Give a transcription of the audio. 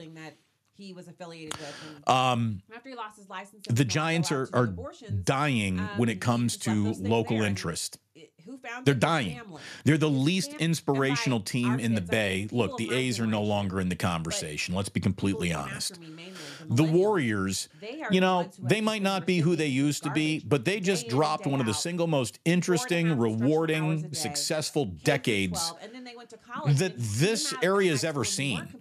Um, the Giants are are. Dying when it comes to local interest. They're dying. They're the least inspirational team in the Bay. Look, the A's are no longer in the conversation. Let's be completely honest. The Warriors, you know, they might not be who they used to be, but they just dropped one of the single most interesting, rewarding, successful decades that this area has ever seen.